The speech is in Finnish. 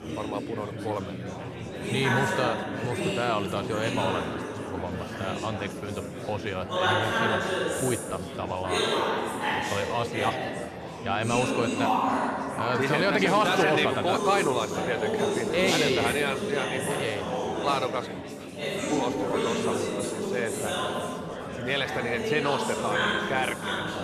olisi varmaan pudonnut kolmeen peliin. Niin, musta, musta tämä oli taas jo epäolennaista tässä koko hommassa, tämä anteeksi pyyntöosio, että eihän se nyt sillä kuittanut tavallaan to, toi asia, ja en mä usko, että äh, siis se, se oli täs, jotenkin se, hassua osaa osa tätä. Kainulaista tietenkään ei, ei, ei, ei, ihan, ihan niinku ei, ei. laadukas ulostulo tuossa, mutta siis se, että mielestäni, että se nostetaan niin kärkeen,